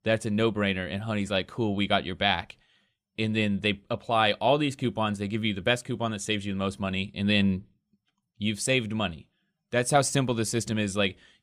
that's a no brainer and honey's like cool we got your back And then they apply all these coupons. They give you the best coupon that saves you the most money. And then you've saved money. That's how simple the system is. Like